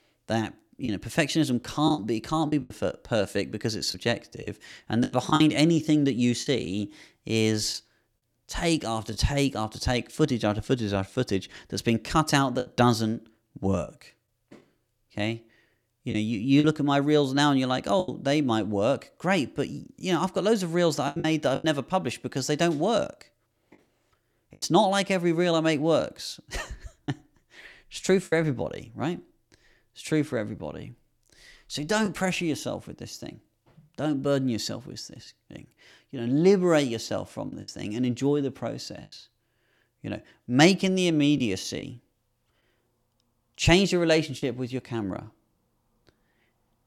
that you know perfectionism can't be can't be perfect because it's subjective and that behind anything that you see is take after take after take footage after footage after footage that's been cut out that doesn't work okay you know, you, you look at my reels now and you're like, oh, they might work. Great. But, you know, I've got loads of reels that I made that I've never published because they don't work. It's not like every reel I make works. it's true for everybody, right? It's true for everybody. So don't pressure yourself with this thing, don't burden yourself with this thing. You know, liberate yourself from this thing and enjoy the process. You know, make in the immediacy, change your relationship with your camera